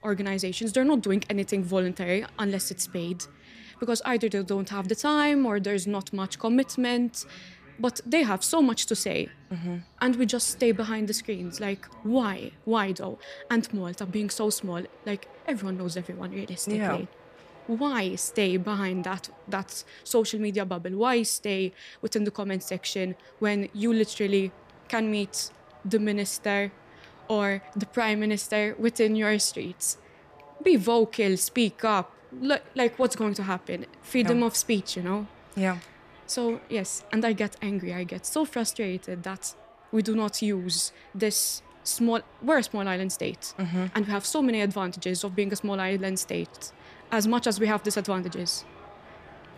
organizations, they're not doing anything voluntary unless it's paid, because either they don't have the time or there's not much commitment, but they have so much to say. Mm-hmm. And we just stay behind the screens. Like, why? Why though? And Malta being so small, like everyone knows everyone realistically. Yeah. Why stay behind that that social media bubble? Why stay within the comment section when you literally can meet the minister? Or the prime minister within your streets, be vocal, speak up. L- like, what's going to happen? Freedom yeah. of speech, you know. Yeah. So yes, and I get angry. I get so frustrated that we do not use this small. We're a small island state, mm-hmm. and we have so many advantages of being a small island state, as much as we have disadvantages.